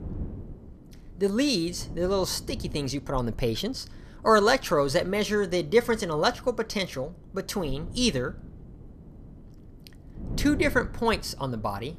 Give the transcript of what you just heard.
the leads the little sticky things you put on the patients are electrodes that measure the difference in electrical potential between either Two different points on the body,